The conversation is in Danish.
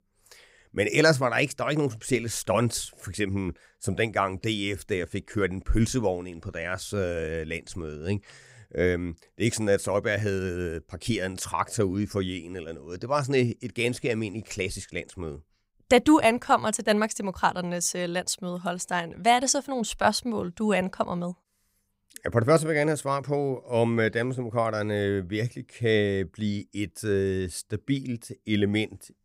Men ellers var der ikke der var ikke nogen specielle stunt, for f.eks. som dengang DF, der fik kørt en pølsevogn ind på deres øh, landsmøde. Ikke? Øhm, det er ikke sådan, at Søjberg havde parkeret en traktor ude i forjen eller noget. Det var sådan et, et ganske almindeligt klassisk landsmøde. Da du ankommer til Danmarksdemokraternes landsmøde, Holstein, hvad er det så for nogle spørgsmål, du ankommer med? Ja, for det første vil jeg gerne have svar på, om Danmarksdemokraterne virkelig kan blive et stabilt element